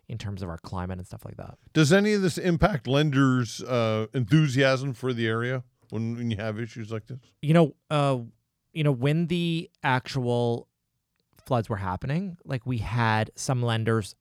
in terms of our climate and stuff like that. Does any of this impact lenders uh enthusiasm for the area when, when you have issues like this? You know, uh you know, when the actual Floods were happening. Like, we had some lenders